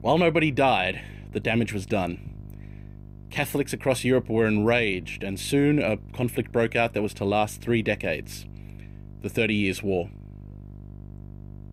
While nobody died, the damage was done. Catholics across Europe were enraged, and soon a conflict broke out that was to last three decades the Thirty Years' War.